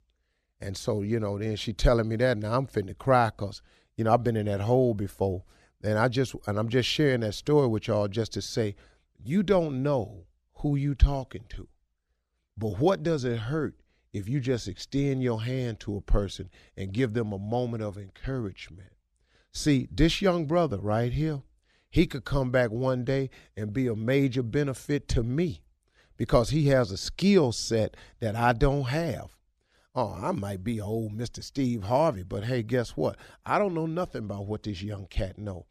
And so you know, then she telling me that. Now I'm finna cry, cause you know I've been in that hole before. And I just, and I'm just sharing that story with y'all just to say, you don't know who you talking to. But what does it hurt? If you just extend your hand to a person and give them a moment of encouragement, see this young brother right here. He could come back one day and be a major benefit to me, because he has a skill set that I don't have. Oh, I might be old Mr. Steve Harvey, but hey, guess what? I don't know nothing about what this young cat know,